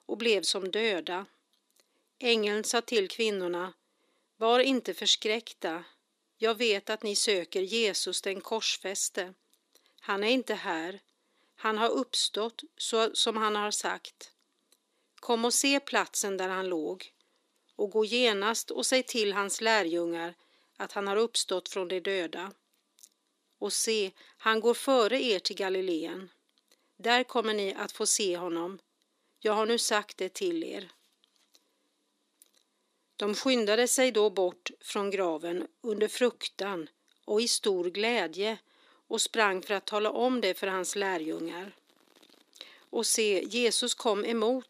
och blev som döda. Ängeln sa till kvinnorna Var inte förskräckta. Jag vet att ni söker Jesus den korsfäste. Han är inte här. Han har uppstått, så som han har sagt. Kom och se platsen där han låg och gå genast och säg till hans lärjungar att han har uppstått från de döda. Och se, han går före er till Galileen. Där kommer ni att få se honom. Jag har nu sagt det till er.” De skyndade sig då bort från graven under fruktan och i stor glädje och sprang för att tala om det för hans lärjungar. Och se, Jesus kom emot